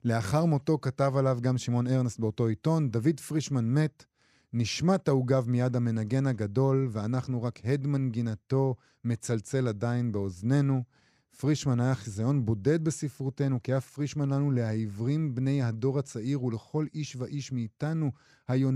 לאחר מותו כתב עליו גם שמעון ארנסט באותו עיתון, דוד פרישמן מת, נשמת העוגב מיד המנגן הגדול, ואנחנו רק הד מנגינתו מצלצל עדיין באוזנינו. פרישמן היה חיזיון בודד בספרותנו, כי היה פרישמן לנו להעברים בני הדור הצעיר ולכל איש ואיש מאיתנו,